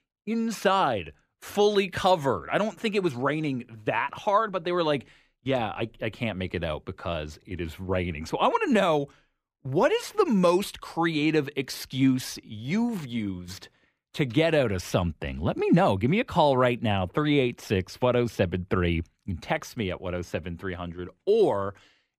inside fully covered i don't think it was raining that hard but they were like yeah i, I can't make it out because it is raining so i want to know what is the most creative excuse you've used to get out of something let me know give me a call right now 386 and text me at 107300 or